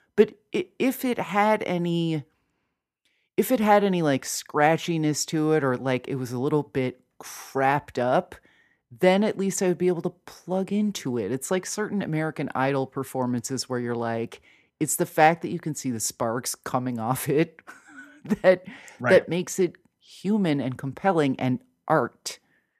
But if it had any if it had any like scratchiness to it or like it was a little bit crapped up, then at least I would be able to plug into it. It's like certain American idol performances where you're like, it's the fact that you can see the sparks coming off it that right. that makes it human and compelling and art.